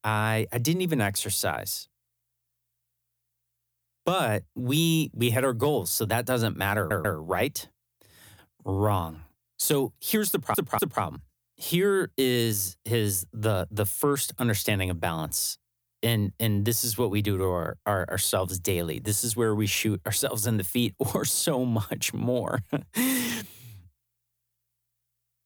i i didn't even exercise but we we had our goals, so that doesn't matter, right? Wrong. So here's the problem. Here is his the the first understanding of balance, and and this is what we do to our, our ourselves daily. This is where we shoot ourselves in the feet, or so much more.